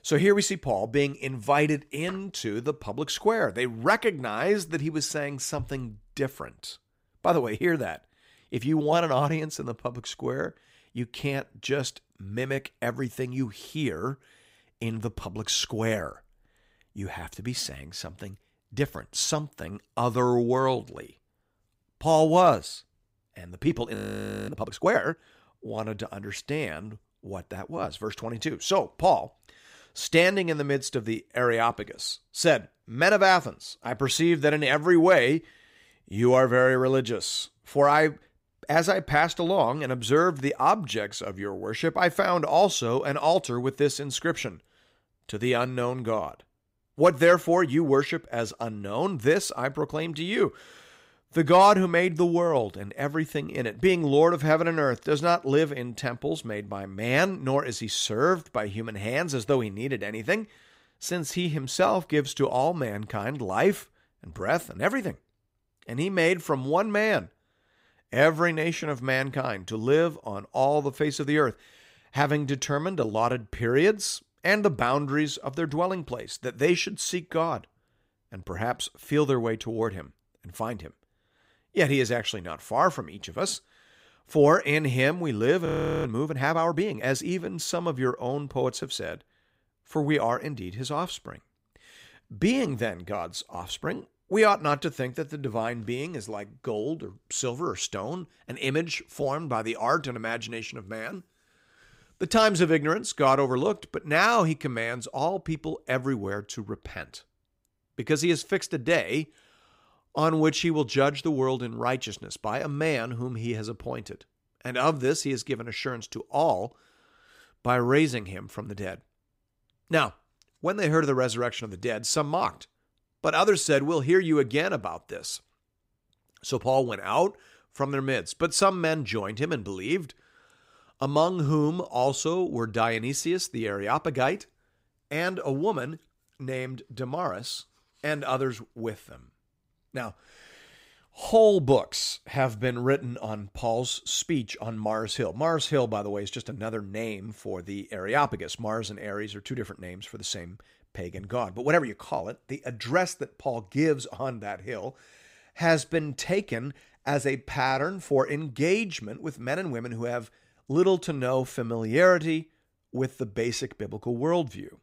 So here we see Paul being invited into the public square. They recognized that he was saying something different. By the way, hear that. If you want an audience in the public square, you can't just mimic everything you hear in the public square you have to be saying something different something otherworldly paul was and the people in the public square wanted to understand what that was verse 22 so paul standing in the midst of the areopagus said men of athens i perceive that in every way you are very religious for i as i passed along and observed the objects of your worship i found also an altar with this inscription to the unknown God. What therefore you worship as unknown, this I proclaim to you. The God who made the world and everything in it, being Lord of heaven and earth, does not live in temples made by man, nor is he served by human hands as though he needed anything, since he himself gives to all mankind life and breath and everything. And he made from one man every nation of mankind to live on all the face of the earth, having determined allotted periods. And the boundaries of their dwelling place, that they should seek God, and perhaps feel their way toward Him, and find Him. Yet He is actually not far from each of us, for in Him we live and move and have our being, as even some of your own poets have said, for we are indeed His offspring. Being then God's offspring, we ought not to think that the divine being is like gold or silver or stone, an image formed by the art and imagination of man. The times of ignorance God overlooked, but now he commands all people everywhere to repent, because he has fixed a day on which he will judge the world in righteousness by a man whom he has appointed. And of this he has given assurance to all by raising him from the dead. Now, when they heard of the resurrection of the dead, some mocked, but others said, We'll hear you again about this. So Paul went out from their midst, but some men joined him and believed. Among whom also were Dionysius the Areopagite and a woman named Damaris and others with them. Now, whole books have been written on Paul's speech on Mars Hill. Mars Hill, by the way, is just another name for the Areopagus. Mars and Aries are two different names for the same pagan god. But whatever you call it, the address that Paul gives on that hill has been taken as a pattern for engagement with men and women who have little to no familiarity with the basic biblical worldview